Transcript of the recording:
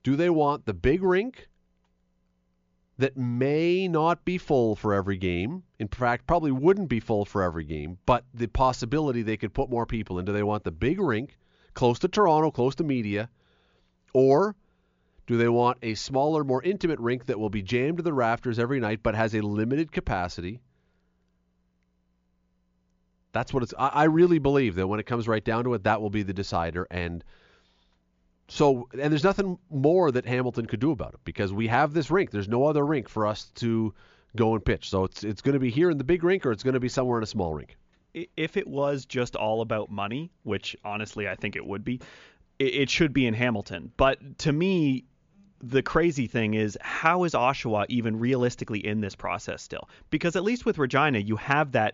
do they want the big rink that may not be full for every game? In fact, probably wouldn't be full for every game, but the possibility they could put more people in. Do they want the big rink close to Toronto, close to media? Or do they want a smaller, more intimate rink that will be jammed to the rafters every night but has a limited capacity? that's what it's i really believe that when it comes right down to it that will be the decider and so and there's nothing more that hamilton could do about it because we have this rink there's no other rink for us to go and pitch so it's it's going to be here in the big rink or it's going to be somewhere in a small rink if it was just all about money which honestly i think it would be it should be in hamilton but to me the crazy thing is how is Oshawa even realistically in this process still? because at least with Regina you have that